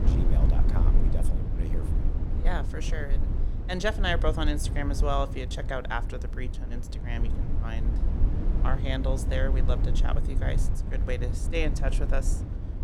gmail.com we definitely want to hear from you yeah for sure and, and jeff and i are both on instagram as well if you check out after the breach on instagram you can find our handles there we'd love to chat with you guys it's a good way to stay in touch with us